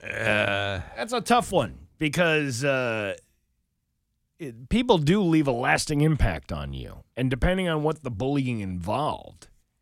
that's a tough one because. Uh, People do leave a lasting impact on you, and depending on what the bullying involved,